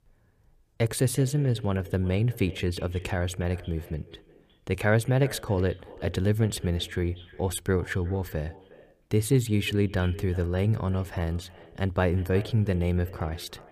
17. Exorcism is one of the main features of the charismatic movement. The charismatics call it a deliverance ministry or spiritual warfare. This is usually done through the laying on of hands and by invoking the name of Christ.